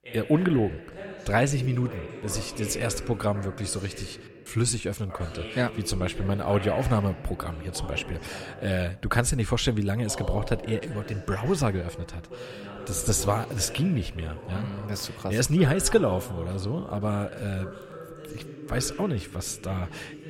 ja, ungelogen, 30 Minuten, bis ich das erste Programm wirklich so richtig flüssig öffnen konnte. Ja. Wie zum Beispiel mein Audioaufnahmeprogramm hier zum Beispiel. Äh, du kannst dir nicht vorstellen, wie lange es gebraucht hat, er überhaupt den Browser geöffnet hat. Das, das, war, das ging nicht mehr. Ja? So er ist nie heiß gelaufen oder so, aber äh, ich weiß auch nicht, was da.